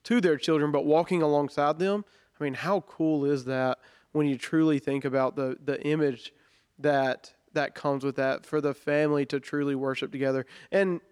to their children but walking alongside them, I mean, how cool is that? when you truly think about the the image that that comes with that for the family to truly worship together. And